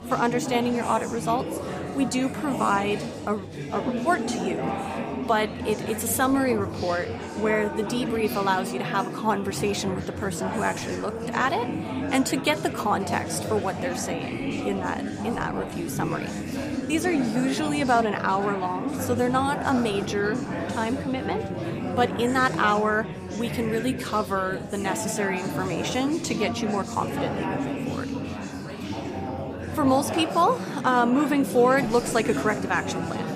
for understanding your audit results we do provide a a report to you, but it, it's a summary report where the debrief allows you to have a conversation with the person who actually looked at it and to get the context for what they're saying in that in that review summary. These are usually about an hour long, so they're not a major time commitment. But in that hour, we can really cover the necessary information to get you more confidently moving forward. For most people, uh, moving forward looks like a corrective action plan.